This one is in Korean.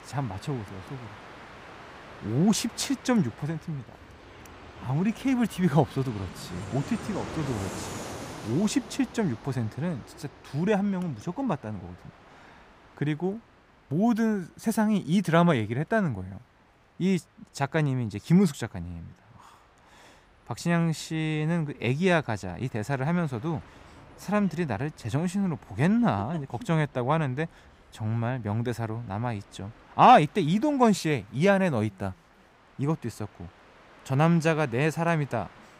한 맞춰 보세요, 속으로. 57.6%입니다. 아무리 케이블 TV가 없어도 그렇지. OTT가 없어도 그렇지. 57.6%는 진짜 둘에 한 명은 무조건 봤다는 거거든요. 그리고 모든 세상이 이 드라마 얘기를 했다는 거예요. 이 작가님이 이제 김은숙 작가님입니다. 박신영 씨는 그 아기야 가자 이 대사를 하면서도 사람들이 나를 제정신으로 보겠나 걱정했다고 하는데 정말 명대사로 남아 있죠. 아 이때 이동건 씨의 이 안에 너 있다 이것도 있었고 저 남자가 내 사람이다,